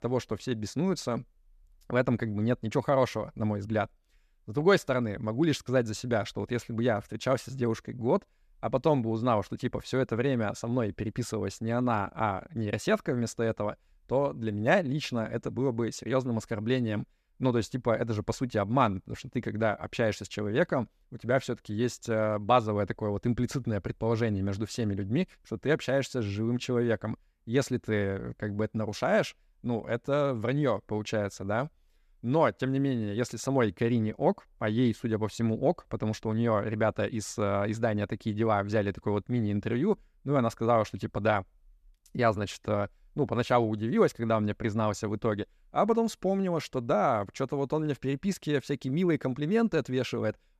того, что все бесснуются, в этом как бы нет ничего хорошего, на мой взгляд. С другой стороны, могу лишь сказать за себя, что вот если бы я встречался с девушкой год, а потом бы узнал, что типа все это время со мной переписывалась не она, а не нейросетка вместо этого, то для меня лично это было бы серьезным оскорблением. Ну, то есть, типа, это же, по сути, обман, потому что ты, когда общаешься с человеком, у тебя все-таки есть базовое такое вот имплицитное предположение между всеми людьми, что ты общаешься с живым человеком. Если ты, как бы, это нарушаешь, ну, это вранье получается, да? Но, тем не менее, если самой Карине ок, а ей, судя по всему, ок, потому что у нее ребята из э, издания «Такие дела» взяли такое вот мини-интервью, ну, и она сказала, что, типа, да, я, значит, э, ну, поначалу удивилась, когда он мне признался в итоге, а потом вспомнила, что да, что-то вот он мне в переписке всякие милые комплименты отвешивает,